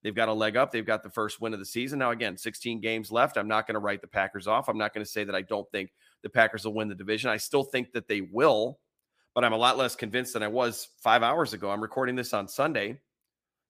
they've got a leg up. They've got the first win of the season. Now, again, 16 games left. I'm not going to write the Packers off. I'm not going to say that I don't think the Packers will win the division. I still think that they will, but I'm a lot less convinced than I was five hours ago. I'm recording this on Sunday.